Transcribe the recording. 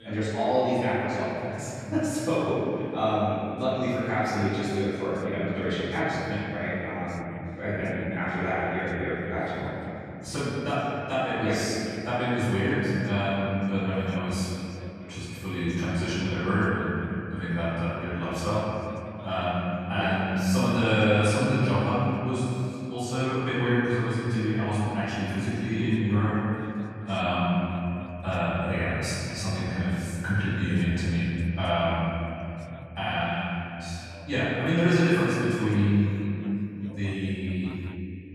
and there's all these adverse health effects. Mm-hmm. so, yeah. um, luckily for capstone, we just do it for you know the duration of capstone, yeah. right? Um. And, and after that, you're you're back to normal time. So that that bit was yep. that bit was weird. Um, but I mean, I was just fully transitioned over and living that, that weird lifestyle. Um, and yeah. some of the some of the job hunt was also a bit weird because I was interviewing. I wasn't actually physically in Europe. Um, uh, but again, there's, there's something kind of completely unique to me. Um, and yeah, I mean, there is a difference between. The